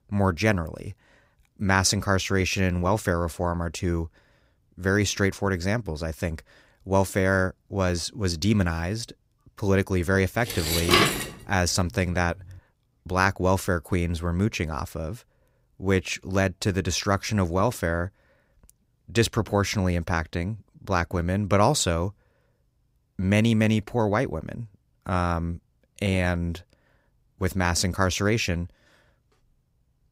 more generally mass incarceration and welfare reform are two very straightforward examples i think Welfare was, was demonized politically very effectively as something that black welfare queens were mooching off of, which led to the destruction of welfare disproportionately impacting black women, but also many, many poor white women. Um, and with mass incarceration,